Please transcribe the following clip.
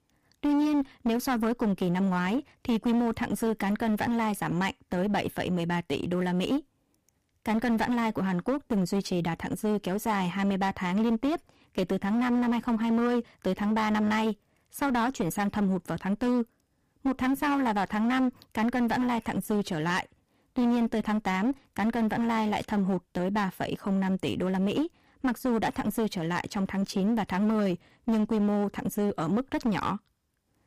Tuy nhiên, nếu so với cùng kỳ năm ngoái thì quy mô thặng dư cán cân vãng lai giảm mạnh tới 7,13 tỷ đô la Mỹ. Cán cân vãng lai của Hàn Quốc từng duy trì đạt thặng dư kéo dài 23 tháng liên tiếp, kể từ tháng 5 năm 2020 tới tháng 3 năm nay, sau đó chuyển sang thâm hụt vào tháng 4. Một tháng sau là vào tháng 5, cán cân vãng lai thẳng dư trở lại. Tuy nhiên tới tháng 8, cán cân vãng lai lại thâm hụt tới 3,05 tỷ đô la Mỹ. Mặc dù đã thẳng dư trở lại trong tháng 9 và tháng 10, nhưng quy mô thẳng dư ở mức rất nhỏ.